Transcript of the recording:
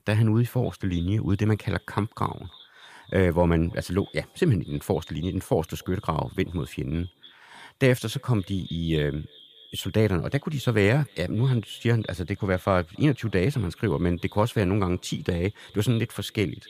der er han ude i forreste linje, ude i det man kalder kampgraven, øh, hvor man altså lå ja simpelthen i den forste linje, den forreste skyttegrav vendt mod fjenden. Derefter så kom de i øh, soldaterne, og der kunne de så være, ja nu siger han altså det kunne være fra 21 dage, som han skriver, men det kunne også være nogle gange 10 dage. Det var sådan lidt forskelligt.